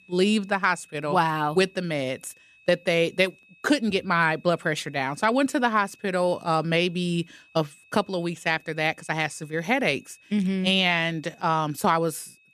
leave the hospital Wow. with the meds that they that couldn't get my blood pressure down. So I went to the hospital uh, maybe a f- couple of weeks after that because I had severe headaches. Mm-hmm. And um, so I was